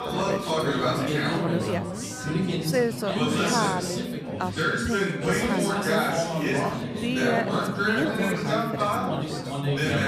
eller 22 eller vad man nu är, mm. så är det så härligt att tänka tanken att det, liksom, det är inte så här för resten av livet.